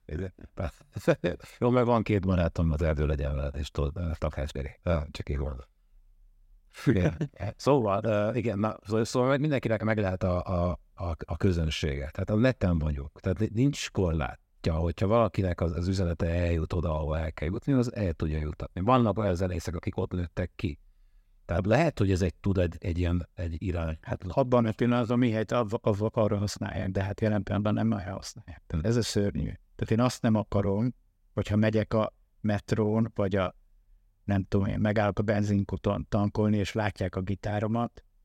Jó. meg van két barátom az erdő legyen és tudod, a takásgeri. Fülyen. Szóval, uh, igen, na, szóval mindenkinek meg lehet a, a, a, a közönsége. Tehát a neten vagyok. Tehát nincs korlátja, hogyha valakinek az, az üzenete eljut oda, ahol el kell jutni, az el tudja jutatni. Vannak olyan zenészek, akik ott nőttek ki. Tehát lehet, hogy ez egy tud egy, egy ilyen irány. Hát abban ötén az a mi helyt, az, az arra használják, de hát jelen pillanatban nem arra használják. Hm. Ez a szörnyű. Tehát én azt nem akarom, hogyha megyek a metrón, vagy a nem tudom én, megállok a benzinkúton tankolni, és látják a gitáromat,